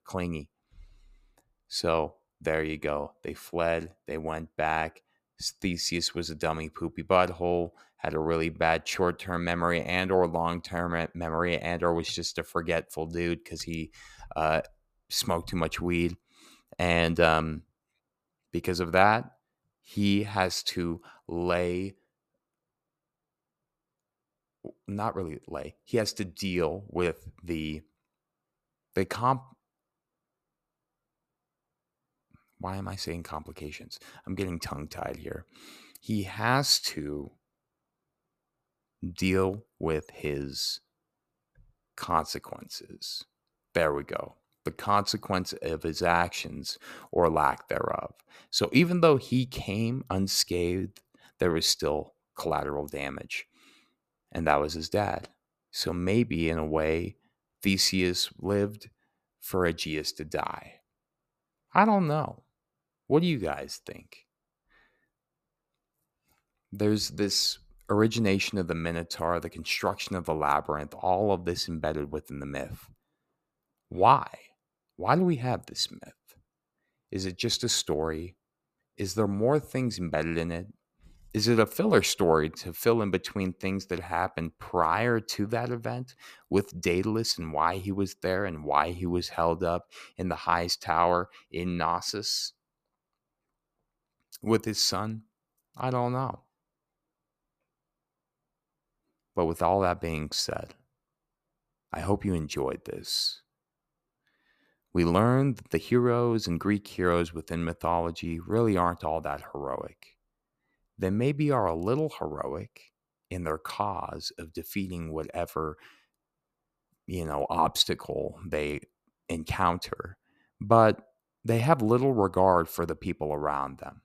clingy. So there you go they fled they went back theseus was a dummy poopy butthole had a really bad short-term memory and or long-term memory and or was just a forgetful dude because he uh, smoked too much weed and um, because of that he has to lay not really lay he has to deal with the the comp why am I saying complications? I'm getting tongue tied here. He has to deal with his consequences. There we go. The consequence of his actions or lack thereof. So even though he came unscathed, there was still collateral damage. And that was his dad. So maybe in a way, Theseus lived for Aegeus to die. I don't know. What do you guys think? There's this origination of the Minotaur, the construction of the labyrinth, all of this embedded within the myth. Why? Why do we have this myth? Is it just a story? Is there more things embedded in it? Is it a filler story to fill in between things that happened prior to that event with Daedalus and why he was there and why he was held up in the highest tower in Gnosis? with his son i don't know but with all that being said i hope you enjoyed this we learned that the heroes and greek heroes within mythology really aren't all that heroic they maybe are a little heroic in their cause of defeating whatever you know obstacle they encounter but they have little regard for the people around them